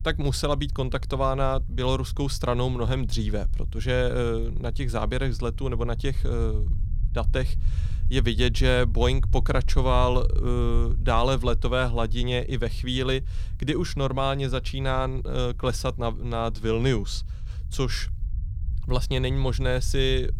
tak musela být kontaktována běloruskou stranou mnohem dříve, protože na těch záběrech z letu nebo na těch. Datech, je vidět, že Boeing pokračoval uh, dále v letové hladině i ve chvíli, kdy už normálně začíná uh, klesat na, nad Vilnius. Což vlastně není možné si